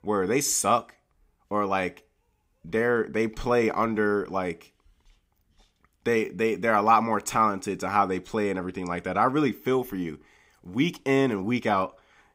where they suck or like they're they play under like they, they they're a lot more talented to how they play and everything like that. I really feel for you week in and week out,